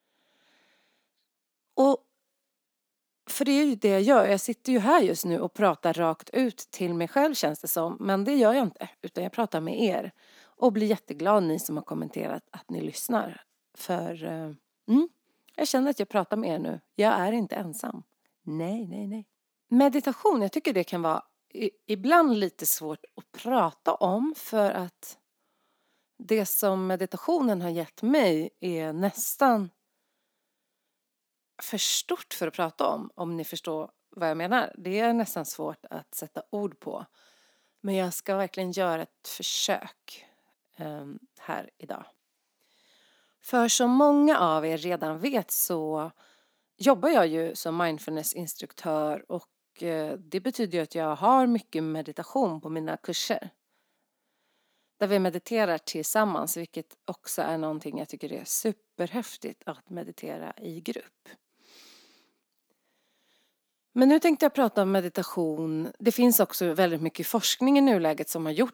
Och för det är ju det jag gör. Jag sitter ju här just nu och pratar rakt ut till mig själv, känns det som. Men det gör jag inte, utan jag pratar med er. Och blir jätteglad, ni som har kommenterat, att ni lyssnar. För, uh, mm, jag känner att jag pratar med er nu. Jag är inte ensam. Nej, nej, nej. Meditation, jag tycker det kan vara i- ibland lite svårt att prata om. För att det som meditationen har gett mig är nästan för stort för att prata om, om ni förstår vad jag menar. Det är nästan svårt att sätta ord på. Men jag ska verkligen göra ett försök här idag. För som många av er redan vet så jobbar jag ju som mindfulnessinstruktör och det betyder ju att jag har mycket meditation på mina kurser. Där vi mediterar tillsammans, vilket också är någonting jag tycker är superhäftigt att meditera i grupp. Men nu tänkte jag prata om meditation. Det finns också väldigt mycket forskning i nuläget som har